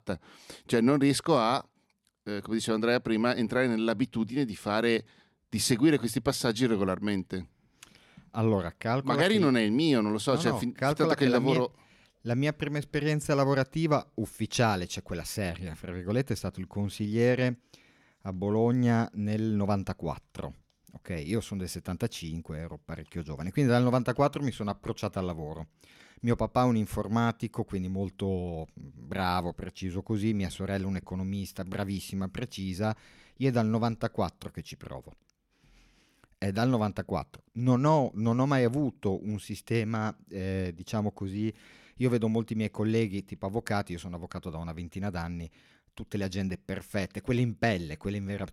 cioè, non riesco a, come diceva Andrea prima, entrare nell'abitudine di fare, di seguire questi passaggi regolarmente. Allora, Magari che... non è il mio, non lo so. No, c'è cioè, no, fin... il che lavoro la mia, la mia prima esperienza lavorativa ufficiale, cioè quella seria, fra virgolette, è stato il consigliere a Bologna nel 94, ok? Io sono del 75, ero parecchio giovane. Quindi dal 94 mi sono approcciato al lavoro. Mio papà è un informatico, quindi molto bravo, preciso così. Mia sorella è un bravissima, precisa. Io è dal 94 che ci provo. È dal 94, non ho, non ho mai avuto un sistema, eh, diciamo così. Io vedo molti miei colleghi, tipo avvocati. Io sono avvocato da una ventina d'anni. Tutte le agende perfette, quelle in pelle, quelle in vera,